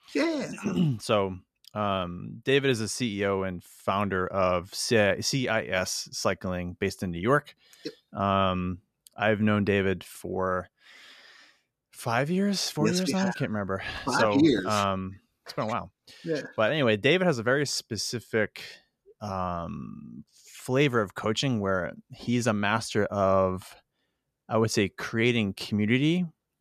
Yeah. So, um, David is a CEO and founder of C- CIS Cycling, based in New York. Yep. Um, I've known David for five years, four yes, years—I have- can't remember. Five years. i can not remember So years um, it has been a while. Yeah. But anyway, David has a very specific um flavor of coaching where he's a master of i would say creating community